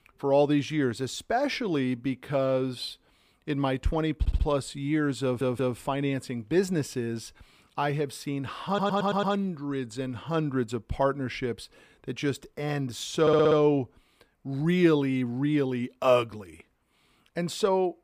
for all these years, especially because. In my 20 plus years of financing businesses, I have seen hundreds and hundreds of partnerships that just end so really, really ugly. And so,